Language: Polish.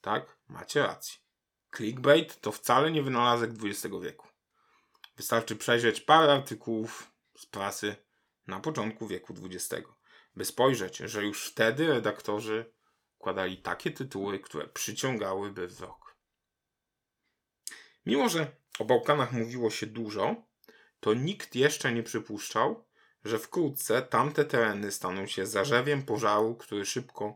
Tak, macie rację. Clickbait to wcale nie wynalazek XX wieku. Wystarczy przejrzeć parę artykułów z prasy na początku wieku XX, by spojrzeć, że już wtedy redaktorzy kładali takie tytuły, które przyciągałyby wzrok. Mimo że o Bałkanach mówiło się dużo, to nikt jeszcze nie przypuszczał, że wkrótce tamte tereny staną się zarzewiem pożaru, który szybko